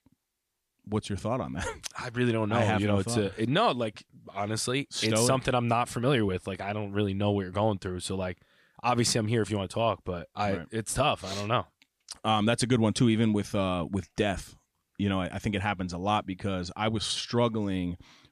what's your thought on that i really don't know I have you know no it's a, it, no like honestly Stoic? it's something i'm not familiar with like i don't really know what you're going through so like Obviously, I'm here if you want to talk, but I—it's right. tough. I don't know. Um, that's a good one too. Even with uh, with death, you know, I, I think it happens a lot because I was struggling